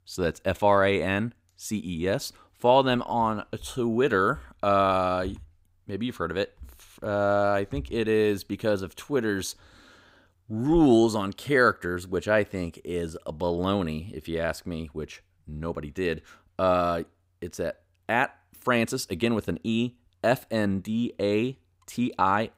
So that's F R A N C E S. Follow them on Twitter. Uh, Maybe you've heard of it. Uh, I think it is because of Twitter's rules on characters, which I think is a baloney, if you ask me, which nobody did. Uh, it's at, at Francis, again with an E, F N D A T I